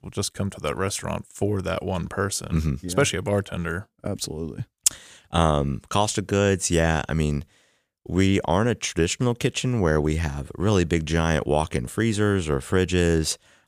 just come to that restaurant for that one person, mm-hmm. especially yeah. a bartender. Absolutely. Um, cost of goods, yeah. I mean, we aren't a traditional kitchen where we have really big giant walk-in freezers or fridges.